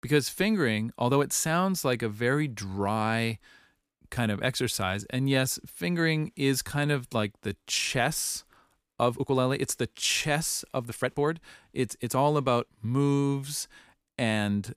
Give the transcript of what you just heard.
Because fingering, although it sounds like a very dry, Kind of exercise, and yes, fingering is kind of like the chess of ukulele. It's the chess of the fretboard. It's it's all about moves, and